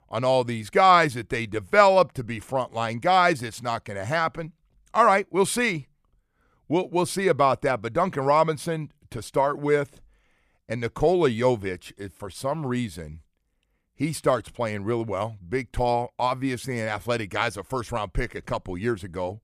on all these guys that they developed to be frontline guys it's not going to happen all right we'll see we'll we'll see about that but duncan robinson to start with and nikola jovic for some reason he starts playing really well big tall obviously an athletic guy's a first round pick a couple years ago